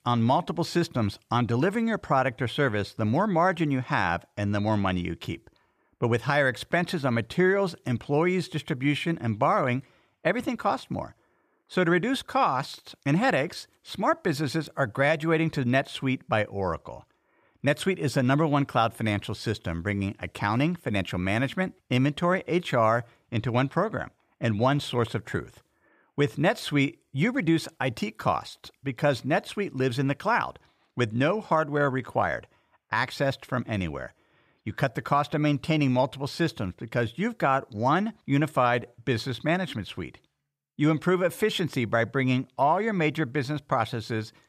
on multiple systems, on delivering your product or service, the more margin you have and the more money you keep. But with higher expenses on materials, employees distribution, and borrowing, everything costs more. So, to reduce costs and headaches, smart businesses are graduating to NetSuite by Oracle. NetSuite is the number one cloud financial system, bringing accounting, financial management, inventory, HR into one program and one source of truth. With NetSuite, you reduce IT costs because NetSuite lives in the cloud with no hardware required, accessed from anywhere. You cut the cost of maintaining multiple systems because you've got one unified business management suite. You improve efficiency by bringing all your major business processes